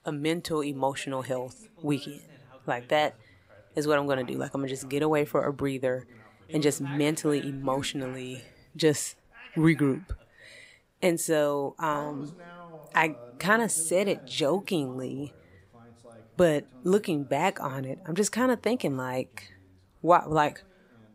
a mental emotional health weekend. Like that is what I'm gonna do, like I'm gonna just get away for a breather and just mentally emotionally just regroup and so, um, I kind of said it jokingly, but looking back on it, I'm just kind of thinking like why like